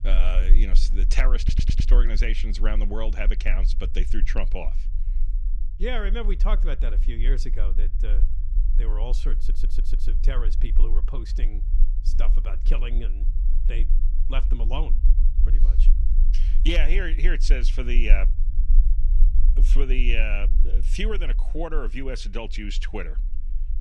Uh, you know the terrorist organizations around the world have accounts, but they threw Trump off. Yeah, I remember we talked about that a few years ago. That uh, there were all sorts of terrorist people who were posting stuff about killing, and they left them alone, pretty much. Yeah, here, here it says for the uh, for the uh, fewer than a quarter of U.S. adults use Twitter,